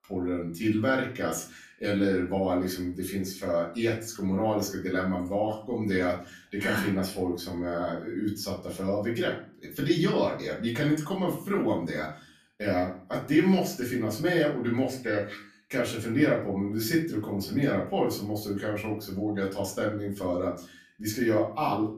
porren tillverkas eller vad liksom det finns för etiska och moraliska dilemman bakom det. att Det kan finnas folk som är utsatta för övergrepp. För det gör det, vi kan inte komma ifrån det. Att det måste finnas med och du måste kanske fundera på om du sitter och konsumerar på så måste du kanske också våga ta ställning för att vi ska göra